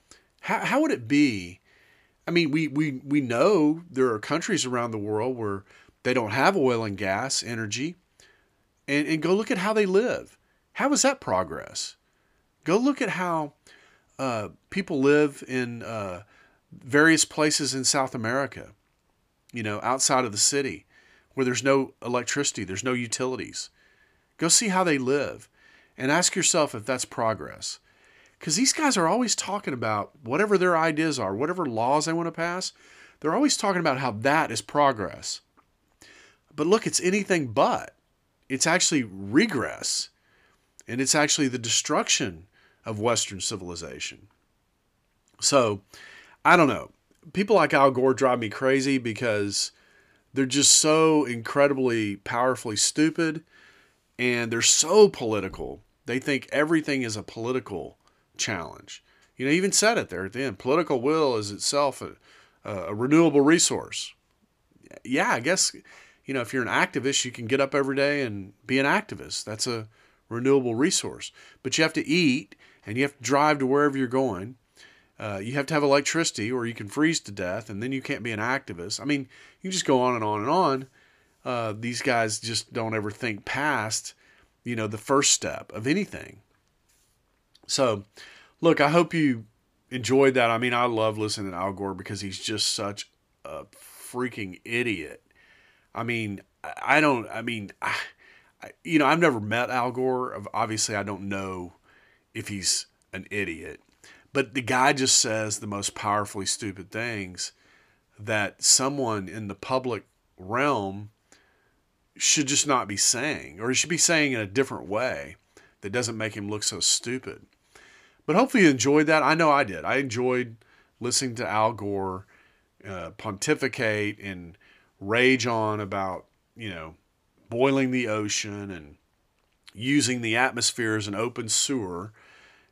How, how would it be? I mean, we, we we know there are countries around the world where they don't have oil and gas energy, and, and go look at how they live. How is that progress? Go look at how uh, people live in. Uh, Various places in South America, you know, outside of the city where there's no electricity, there's no utilities. Go see how they live and ask yourself if that's progress. Because these guys are always talking about whatever their ideas are, whatever laws they want to pass, they're always talking about how that is progress. But look, it's anything but. It's actually regress and it's actually the destruction of Western civilization. So, I don't know. People like Al Gore drive me crazy because they're just so incredibly powerfully stupid and they're so political. They think everything is a political challenge. You know, you even said it there at the end political will is itself a, a renewable resource. Yeah, I guess, you know, if you're an activist, you can get up every day and be an activist. That's a renewable resource. But you have to eat and you have to drive to wherever you're going. Uh, you have to have electricity or you can freeze to death and then you can't be an activist i mean you just go on and on and on uh, these guys just don't ever think past you know the first step of anything so look i hope you enjoyed that i mean i love listening to al gore because he's just such a freaking idiot i mean i don't i mean I, I, you know i've never met al gore obviously i don't know if he's an idiot but the guy just says the most powerfully stupid things that someone in the public realm should just not be saying or he should be saying in a different way that doesn't make him look so stupid but hopefully you enjoyed that i know i did i enjoyed listening to al gore uh, pontificate and rage on about you know boiling the ocean and using the atmosphere as an open sewer